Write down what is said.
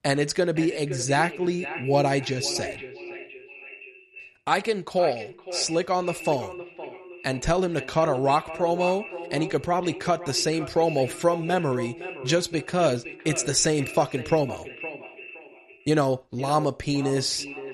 And it's going to be exactly what I just said. I can call Slick on the phone and tell him to cut a rock promo, and he could probably cut the same promo from memory just because it's the same fucking promo. You know, llama penis. Uh,